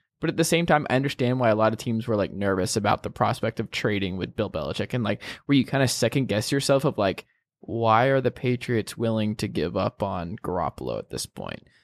But at the same time, I understand why a lot of teams were like nervous about the prospect of trading with Bill Belichick and like where you kind of second guess yourself of like, why are the Patriots willing to give up on Garoppolo at this point?